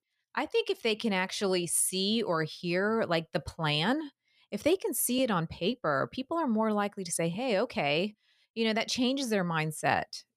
I think if they can actually see or hear like the plan. If they can see it on paper, people are more likely to say, Hey, okay, you know, that changes their mindset.